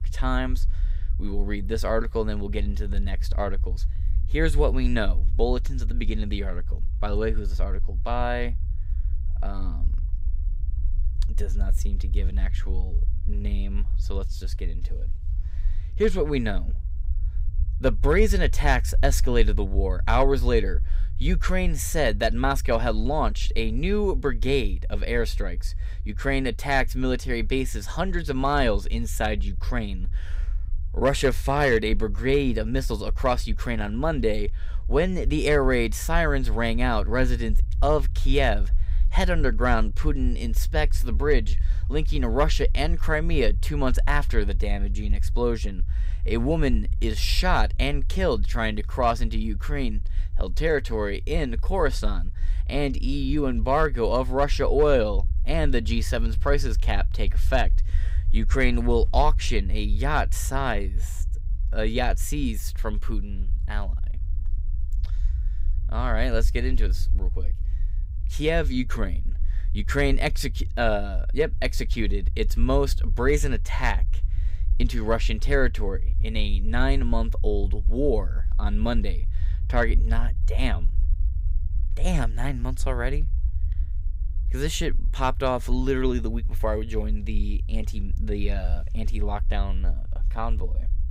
Times. We will read this article and then we'll get into the next articles. Here's what we know. Bulletins at the beginning of the article. By the way, who is this article by? Um it does not seem to give an actual name, so let's just get into it. Here's what we know. The brazen attacks escalated the war. Hours later, Ukraine said that Moscow had launched a new brigade of airstrikes. Ukraine attacked military bases hundreds of miles inside Ukraine. Russia fired a brigade of missiles across Ukraine on Monday. When the air raid sirens rang out, residents of Kiev Head underground, Putin inspects the bridge linking Russia and Crimea two months after the damaging explosion. A woman is shot and killed trying to cross into Ukraine. Held territory in Khorasan and EU embargo of Russia oil and the G7's prices cap take effect. Ukraine will auction a, yacht-sized, a yacht seized from Putin ally. All right, let's get into this real quick. Kiev, Ukraine. Ukraine execu- uh, yep, executed its most brazen attack into Russian territory in a nine-month-old war on Monday. Target not damn, damn nine months already. Because this shit popped off literally the week before I would join the anti the uh, anti-lockdown uh, convoy.